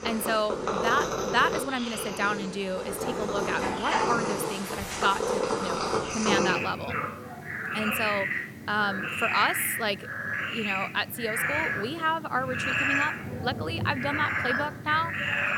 And so that that is what I'm going to sit down and do is take a look at what are those things that I've got to, you know, command that level. And so um, for us, like you know, at Co School, we have our retreat coming up. Luckily, I've done that playbook now